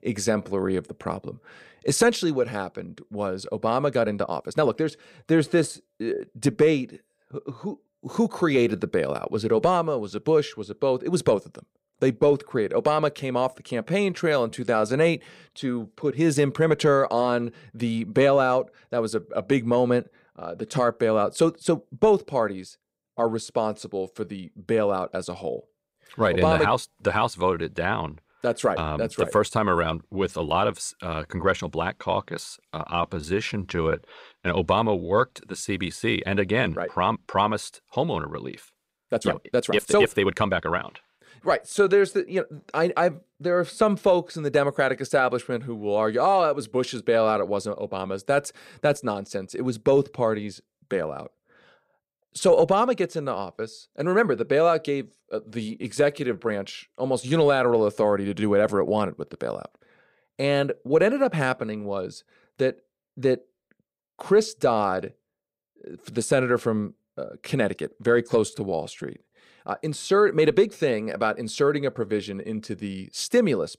exemplary of the problem. Essentially, what happened was Obama got into office. Now, look, there's there's this debate: who who created the bailout? Was it Obama? Was it Bush? Was it both? It was both of them. They both created. Obama came off the campaign trail in 2008 to put his imprimatur on the bailout. That was a, a big moment: uh, the TARP bailout. So, so both parties. Are responsible for the bailout as a whole, right? Obama, and the house, the house voted it down. That's right. Um, that's The right. first time around, with a lot of uh, congressional black caucus uh, opposition to it, and Obama worked the CBC, and again right. prom, promised homeowner relief. That's right. You know, that's right. If, so, the, if they would come back around, right? So there's the you know, I I've, there are some folks in the Democratic establishment who will argue, oh, that was Bush's bailout, it wasn't Obama's. That's that's nonsense. It was both parties' bailout. So, Obama gets in the office, and remember, the bailout gave uh, the executive branch almost unilateral authority to do whatever it wanted with the bailout. And what ended up happening was that, that Chris Dodd, the senator from uh, Connecticut, very close to Wall Street, uh, insert, made a big thing about inserting a provision into the stimulus